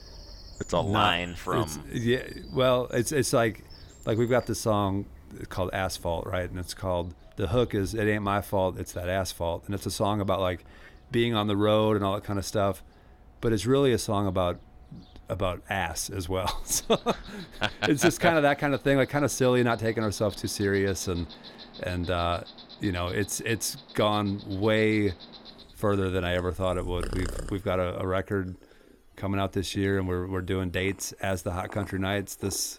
it's a line not, from it's, yeah. Well, it's it's like like we've got this song called Asphalt, right? And it's called the hook is it ain't my fault. It's that asphalt, and it's a song about like. Being on the road and all that kind of stuff, but it's really a song about about ass as well. So it's just kind of that kind of thing, like kind of silly, not taking ourselves too serious. And and uh, you know, it's it's gone way further than I ever thought it would. We've we've got a, a record coming out this year, and we're we're doing dates as the Hot Country Nights this